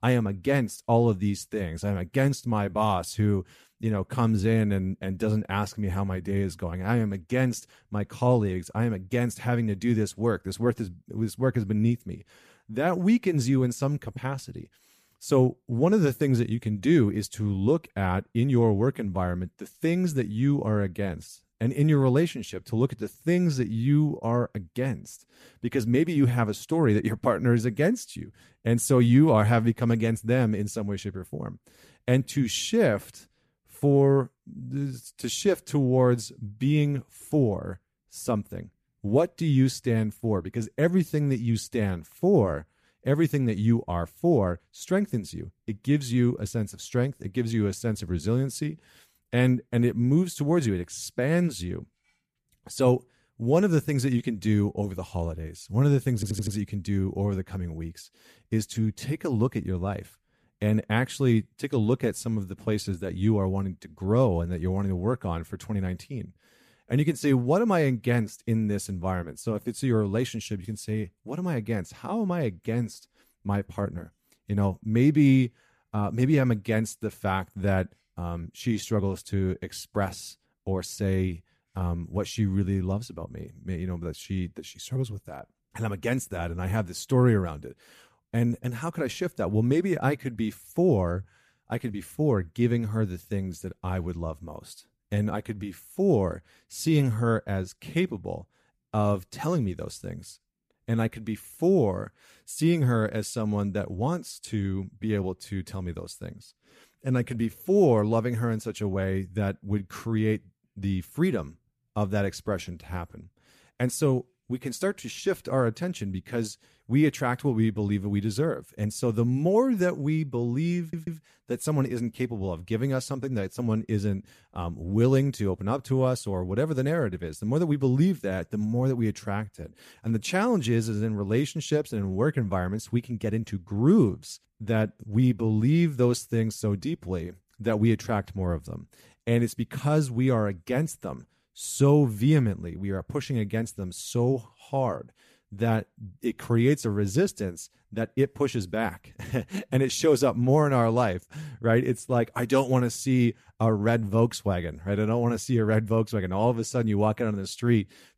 i am against all of these things i am against my boss who you know comes in and, and doesn't ask me how my day is going i am against my colleagues i am against having to do this work this work is this work is beneath me that weakens you in some capacity so one of the things that you can do is to look at in your work environment the things that you are against and in your relationship to look at the things that you are against because maybe you have a story that your partner is against you and so you are have become against them in some way shape or form and to shift for to shift towards being for something what do you stand for because everything that you stand for everything that you are for strengthens you it gives you a sense of strength it gives you a sense of resiliency and and it moves towards you it expands you so one of the things that you can do over the holidays one of the things that you can do over the coming weeks is to take a look at your life and actually take a look at some of the places that you are wanting to grow and that you're wanting to work on for 2019 and you can say what am i against in this environment so if it's your relationship you can say what am i against how am i against my partner you know maybe, uh, maybe i'm against the fact that um, she struggles to express or say um, what she really loves about me you know that she, that she struggles with that and i'm against that and i have this story around it and, and how could i shift that well maybe i could be for i could be for giving her the things that i would love most and I could be for seeing her as capable of telling me those things. And I could be for seeing her as someone that wants to be able to tell me those things. And I could be for loving her in such a way that would create the freedom of that expression to happen. And so we can start to shift our attention because we attract what we believe that we deserve. And so the more that we believe that someone isn't capable of giving us something, that someone isn't um, willing to open up to us or whatever the narrative is, the more that we believe that, the more that we attract it. And the challenge is, is in relationships and in work environments, we can get into grooves that we believe those things so deeply that we attract more of them. And it's because we are against them. So vehemently, we are pushing against them so hard that it creates a resistance that it pushes back and it shows up more in our life, right? It's like, I don't want to see a red Volkswagen, right? I don't want to see a red Volkswagen. All of a sudden, you walk out on the street